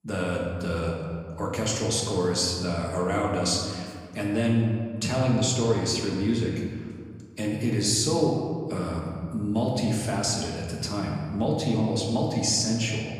the the orchestral scores uh, around us and then telling the stories through music and it is so uh multifaceted at the time multi almost multi-sensual